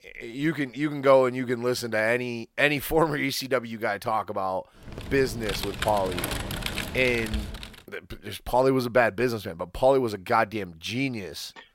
you can you can go and you can listen to any any former ECW guy talk about business with Paulie, and Paulie was a bad businessman. But Paulie was a goddamn genius,